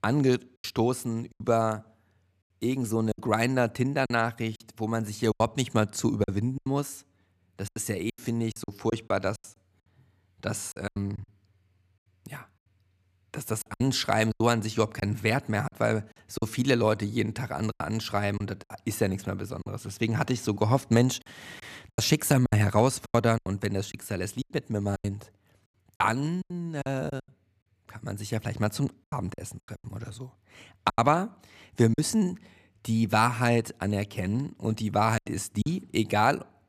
angestoßen über... Irgend so eine Grinder-Tinder-Nachricht, wo man sich hier überhaupt nicht mal zu überwinden muss. Das ist ja eh, finde ich, so furchtbar, dass, dass, ähm, ja, dass das Anschreiben so an sich überhaupt keinen Wert mehr hat, weil so viele Leute jeden Tag andere anschreiben und das ist ja nichts mehr Besonderes. Deswegen hatte ich so gehofft, Mensch, das Schicksal mal herausfordern und wenn das Schicksal es lieb mit mir meint, dann äh, kann man sich ja vielleicht mal zum Abendessen treffen oder so. Aber wir müssen die Wahrheit anerkennen und die Wahrheit ist die, egal